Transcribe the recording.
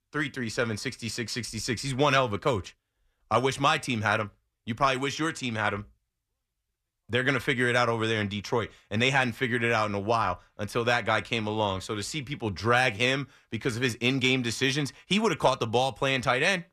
337 6666. He's one hell of a coach. I wish my team had him. You probably wish your team had him. They're going to figure it out over there in Detroit. And they hadn't figured it out in a while until that guy came along. So to see people drag him because of his in game decisions, he would have caught the ball playing tight end.